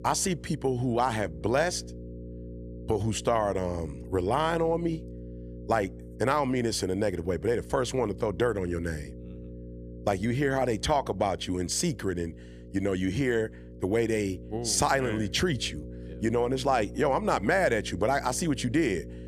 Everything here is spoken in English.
I see people who I have blessed, but who start um, relying on me. Like, and I don't mean this in a negative way, but they the first one to throw dirt on your name. Mm-hmm. Like you hear how they talk about you in secret, and you know you hear the way they Ooh, silently man. treat you. Yeah. You know, and it's like, yo, I'm not mad at you, but I, I see what you did.